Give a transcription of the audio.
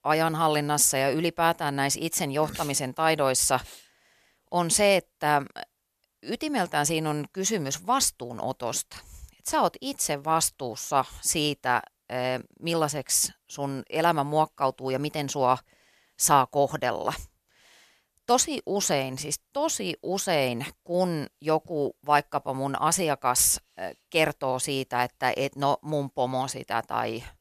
ajanhallinnassa ja ylipäätään näissä itsen johtamisen taidoissa on se, että ytimeltään siinä on kysymys vastuunotosta. Et sä oot itse vastuussa siitä millaiseksi sun elämä muokkautuu ja miten sua saa kohdella. Tosi usein, siis tosi usein, kun joku vaikkapa mun asiakas kertoo siitä, että et, no, mun pomo sitä tai